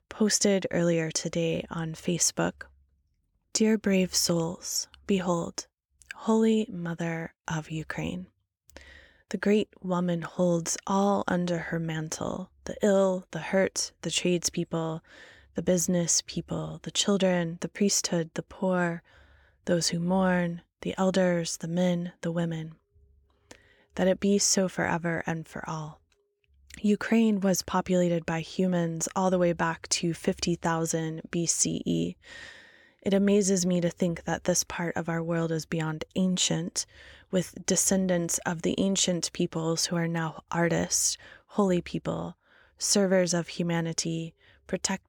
posted earlier today on Facebook. Dear brave souls, behold, Holy Mother of Ukraine. The great woman holds all under her mantle the ill, the hurt, the tradespeople, the business people, the children, the priesthood, the poor, those who mourn, the elders, the men, the women. That it be so forever and for all. Ukraine was populated by humans all the way back to 50,000 BCE. It amazes me to think that this part of our world is beyond ancient, with descendants of the ancient peoples who are now artists, holy people, servers of humanity,